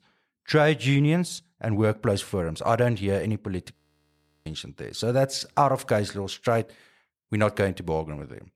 trade unions, and workplace forums. I don't hear any political mentioned there. So that's out of case law straight. We're not going to bargain with them.